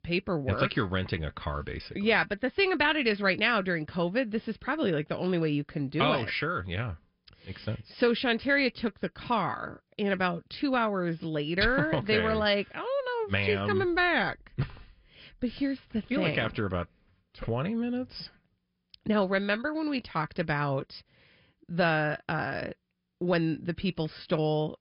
paperwork. It's like you're renting a car, basically. Yeah. But the thing about it is, right now during COVID, this is probably like the only way you can do oh, it. Oh, sure. Yeah. Makes sense. so shantaria took the car and about two hours later okay. they were like i don't know if she's coming back but here's the I thing feel like after about 20 minutes now remember when we talked about the uh, when the people stole